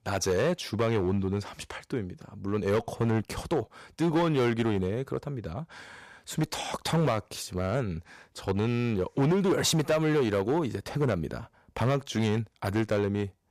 낮에 주방의 온도는 38도입니다. 물론 에어컨을 켜도 뜨거운 열기로 인해 그렇답니다. 숨이 턱턱 막히지만 저는 오늘도 열심히 땀 흘려 일하고 이제 퇴근합니다. 방학 중인 아들, 딸내미